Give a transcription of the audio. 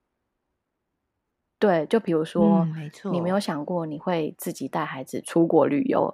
。对，就比如说、嗯，你没有想过你会自己带孩子出国旅游